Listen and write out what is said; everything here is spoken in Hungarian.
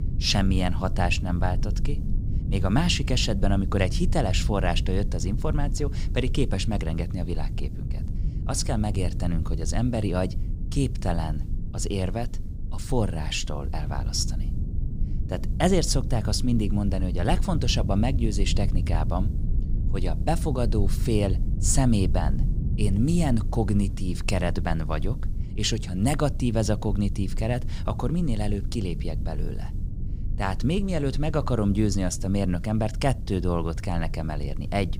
semmilyen hatást nem váltott ki, még a másik esetben, amikor egy hiteles forrástól jött az információ, pedig képes megrengetni a világképünket. Azt kell megértenünk, hogy az emberi agy képtelen az érvet a forrástól elválasztani. Tehát ezért szokták azt mindig mondani, hogy a legfontosabb a meggyőzés technikában, hogy a befogadó fél szemében én milyen kognitív keretben vagyok, és hogyha negatív ez a kognitív keret, akkor minél előbb kilépjek belőle. Tehát még mielőtt meg akarom győzni azt a mérnökembert, kettő dolgot kell nekem elérni. Egy,